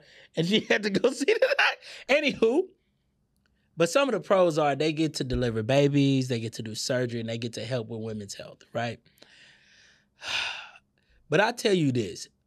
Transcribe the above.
and she had to go see the doctor. Anywho, but some of the pros are they get to deliver babies, they get to do surgery, and they get to help with women's health, right? But I tell you this,